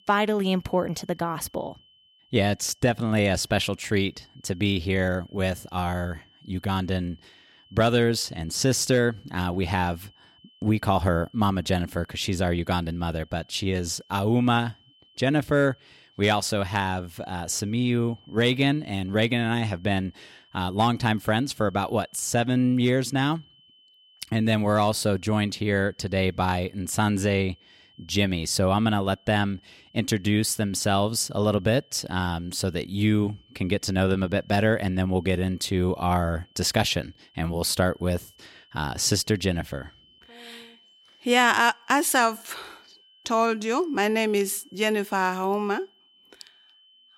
vitally important to the gospel. Yeah, it's definitely a special treat to be here with our Ugandan brothers and sister. Uh, we have, we call her Mama Jennifer because she's our Ugandan mother, but she is Auma Jennifer. We also have uh, Samiu Reagan, and Reagan and I have been uh, longtime friends for about what seven years now. And then we're also joined here today by Insanze Jimmy. So I'm going to let them introduce themselves a little bit, um, so that you can get to know them a bit better, and then we'll get into our discussion. And we'll start with uh, Sister Jennifer. Yeah, uh, as I've told you, my name is Jennifer Ahuma.